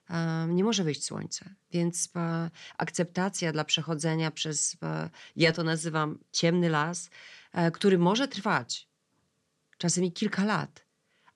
nie może wyjść słońce. Więc akceptacja dla przechodzenia przez, ja to nazywam, ciemny las, który może trwać, czasami kilka lat.